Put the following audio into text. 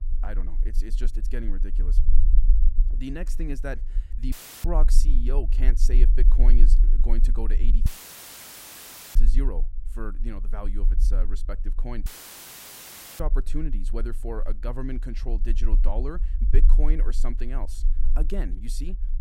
i don't know it's it's just it's getting ridiculous the next thing is that the BlackRock CEO can't say if bitcoin is going to go to 80,000 to zero for you know the value of its uh, respective coin huge opportunities whether for a government controlled digital dollar bitcoin or something else again you see